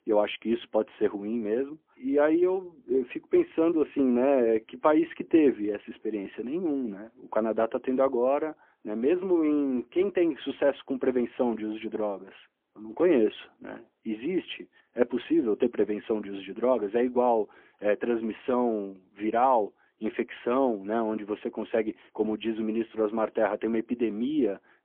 e eu acho que isso pode ser ruim mesmo. E aí eu, eu fico pensando assim, né, que país que teve essa experiência? Nenhum, né? O Canadá está tendo agora. Né? Mesmo em. Quem tem sucesso com prevenção de uso de drogas? Eu não conheço. Né? Existe, é possível ter prevenção de uso de drogas, é igual é, transmissão viral, infecção, né? onde você consegue, como diz o ministro Osmar Terra, tem uma epidemia